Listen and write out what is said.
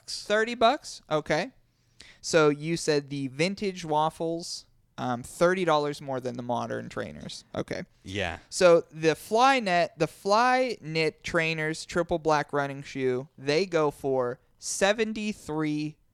30 bucks okay so you said the vintage waffles um 30 dollars more than the modern trainers okay yeah so the fly net the fly knit trainers triple black running shoe they go for 73